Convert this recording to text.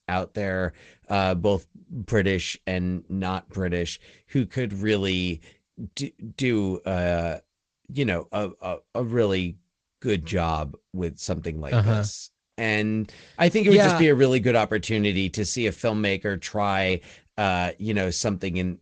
out there uh, both British and not British who could really do, do uh you know a, a, a really good job with something like uh-huh. this. And I think it would yeah. just be a really good opportunity to see a filmmaker try uh, you know something in